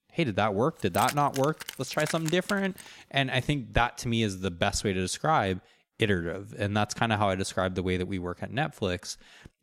Hey, did that work? Did that not work? Let's try something different. And I think that to me is the best way to describe iterative. And that's kind of how I describe the way that we work at Netflix